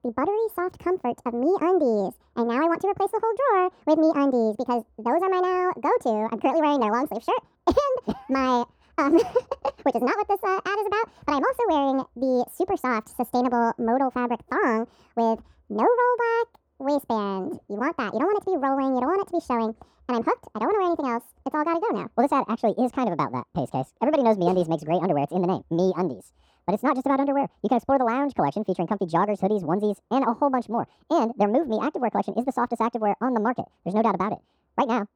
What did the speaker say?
the buttery soft comfort of Me Undies, and now I want to replace the whole drawer with Me Undies because those are my now go-to. I'm currently wearing their long sleeve shirt and my um Which is not what this uh, ad is about. But I am also wearing the super soft, sustainable modal fabric thong with no roll back waistband. You want that. You don't want it to be rolling. You don't want it to be showing. And I'm hooked. I don't want to wear anything else. It's all got to go now. Well, this ad actually is kind of about that pace case. Everybody knows Me Undies makes great underwear. It's in the name, Me Undies. But it's not just about underwear. You can explore the lounge collection featuring comfy joggers, hoodies, onesies, and a whole bunch more. And their Move Me Activewear collection is the softest activewear on the market. There's no doubt about it. Right now,